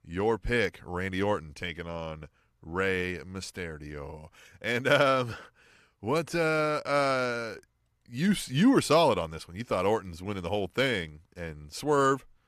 your pick Randy Orton taking on Ray Mysterio and um, what uh, uh, you you were solid on this one you thought Orton's winning the whole thing and swerve